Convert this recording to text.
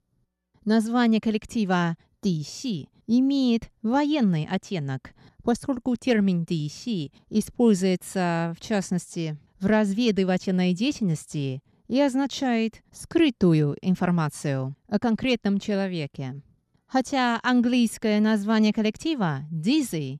Название коллектива DC имеет военный оттенок, поскольку термин DC используется в частности в разведывательной деятельности и означает скрытую информацию о конкретном человеке. Хотя английское название коллектива DC